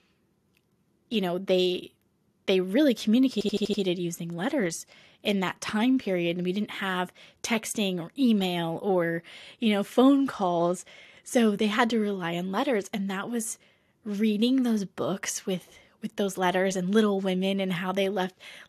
you know, they they really communicated using letters in that time period and we didn't have texting or email or, you know, phone calls. So they had to rely on letters. And that was reading those books with with those letters and little women and how they left